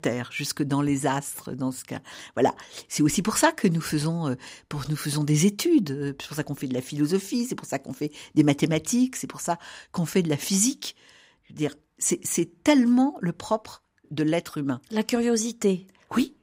terre, jusque dans les astres, dans ce cas, voilà. C'est aussi pour ça que nous faisons, pour nous faisons des études, c'est pour ça qu'on fait de la philosophie, c'est pour ça qu'on fait des mathématiques, c'est pour ça qu'on fait de la physique. C'est, c'est tellement le propre de l'être humain. La curiosité. Oui.